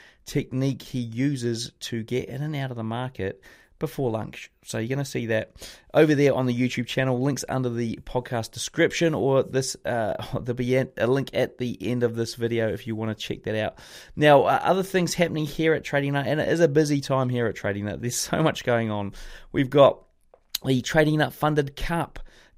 technique he uses to get in and out of the market. Before lunch, so you're going to see that over there on the YouTube channel. Links under the podcast description, or this, uh the be a link at the end of this video if you want to check that out. Now, uh, other things happening here at Trading Nut, and it is a busy time here at Trading Nut. There's so much going on. We've got the Trading Nut Funded Cup